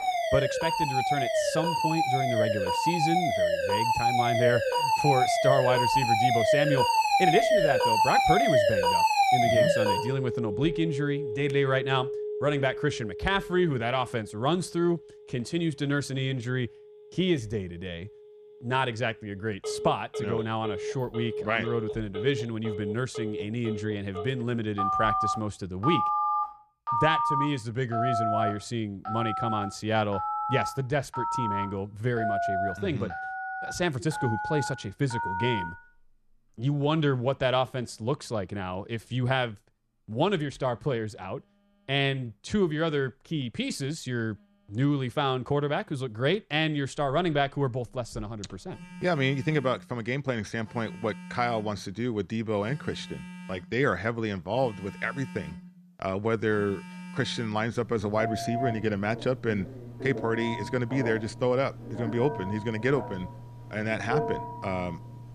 but expected to return at some point during the regular season. Very vague timeline there for star wide receiver Debo Samuel. In addition to that, though, Brock Purdy was banged up in the mm-hmm. game Sunday, dealing with an oblique injury day to day right now. Running back Christian McCaffrey, who that offense runs through, continues to nurse an injury. He is day to day, not exactly a great spot to no. go now on a short week right. on the road within a division when you've been nursing a knee injury and have been limited in practice most of the week. That to me is the bigger reason why you're seeing money come on Seattle. Yes, the desperate team angle, very much a real thing, mm-hmm. but San Francisco, who plays such a physical game, you wonder what that offense looks like now if you have one of your star players out and two of your other key pieces, your Newly found quarterback who's look great, and your star running back who are both less than 100%. Yeah, I mean, you think about from a game planning standpoint what Kyle wants to do with Debo and Christian. Like they are heavily involved with everything. uh Whether Christian lines up as a wide receiver and you get a matchup, and hey, party is going to be there, just throw it up. He's going to be open. He's going to get open, and that happened. Um,